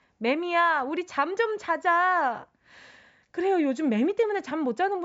매미야 우리 잠좀 자자. 그래요. 요즘 매미 때문에 잠못 자는